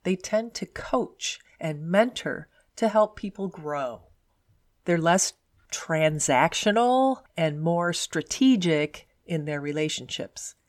They tend to coach and mentor to help people grow. They're less Transactional and more strategic in their relationships,